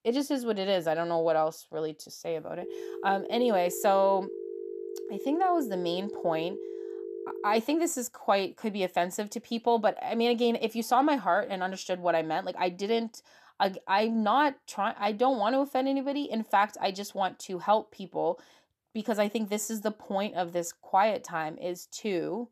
it just is what it is i don't know what else really to say about it um anyway so i think that was the main point I think this is quite could be offensive to people, but I mean again, if you saw my heart and understood what I meant, like I didn't I, I'm not trying I don't want to offend anybody. In fact, I just want to help people because I think this is the point of this quiet time is to